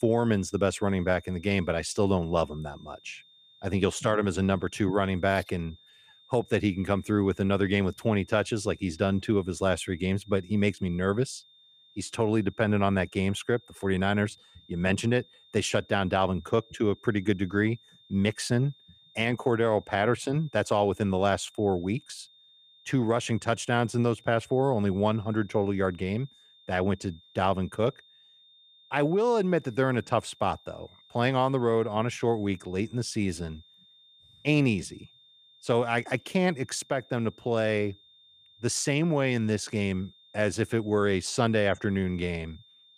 the best running back in the game, but I still don't love him that much. I think you'll start him as a number two running back and hope that he can come through with another game with 20 touches like he's done two of his last three games. But he makes me nervous. He's totally dependent on that game script. The 49ers, you mentioned it, they shut down Dalvin Cook to a pretty good degree. Mixon and Cordero Patterson, that's all within the last four weeks. Two rushing touchdowns in those past four, only 100 total yard game that went to Dalvin Cook. I will admit that they're in a tough spot, though. Playing on the road on a short week late in the season ain't easy. So I, I can't expect them to play the same way in this game as if it were a Sunday afternoon game